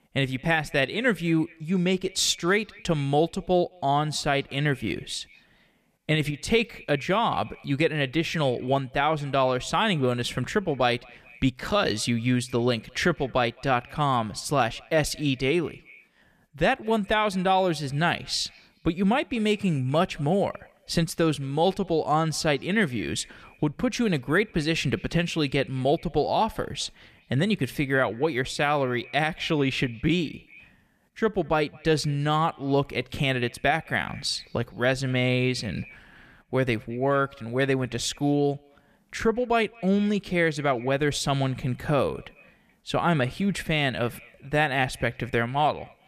And if you pass that interview you make it straight to multiple on-site interviews. And if you take a job you get an additional $1,000 signing bonus from Triplebyte because you use the link triplebyte.com/sedaily. That thousand is nice but you might be making much more since those multiple on-site interviews would put you in a great position to potentially get multiple offers and then you could figure out what your salary actually should be. Triplebyte does not look at candidates backgrounds like resumes and where they've worked and where they went to school. Triplebyte only cares about whether someone can code. So I'm a huge fan of that aspect of their model.